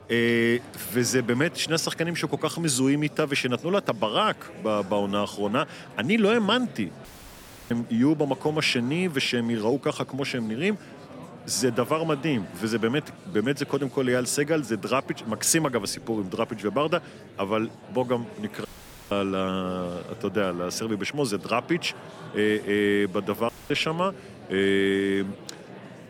וזה באמת שני השחקנים שכל כך מזוהים איתה ושנתנו לה את הברק בעונה האחרונה אני לא האמנתי שהם יהיו במקום השני ושהם יראו ככה כמו שהם נראים. זה דבר מדהים וזה באמת באמת זה קודם כל אייל סגל זה דראפיץ' מקסים אגב הסיפור עם דראפיץ' וברדה אבל בוא גם נקרא ל אתה יודע, לסרבי בשמו זה דראפיץ' אה, אה, בדבר הזה שמה אה,